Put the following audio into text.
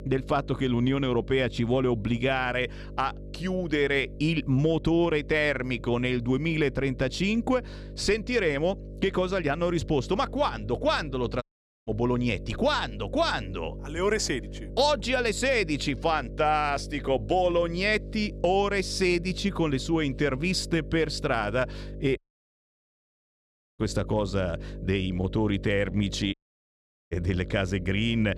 del fatto che l'Unione Europea ci vuole obbligare a chiudere il motore termico nel 2035? Sentiremo. Che cosa gli hanno risposto? Ma quando? Quando lo trasmettiamo Bolognetti? Quando, quando? Alle ore 16. Oggi alle 16. Fantastico. Bolognetti ore 16 con le sue interviste per strada. E questa cosa dei motori termici delle case green